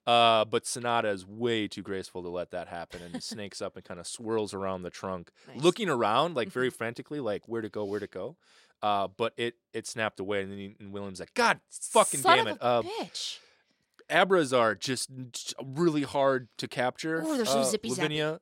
but Sonata is way too graceful to let that happen, and snakes up and kind of swirls around the trunk, nice. looking around like very frantically, like where to go, where to go. Uh, but it it snapped away, and then he, and Williams like God, fucking son damn it, son of a uh, bitch. Abras are just really hard to capture. Oh, there's uh, some zippy Lavinia,